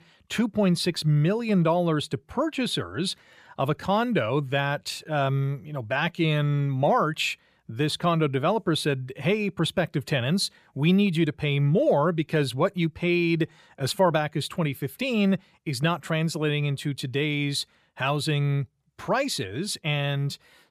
$2.6 million to purchasers of a condo that, um, you know, back in March this condo developer said hey prospective tenants we need you to pay more because what you paid as far back as 2015 is not translating into today's housing prices and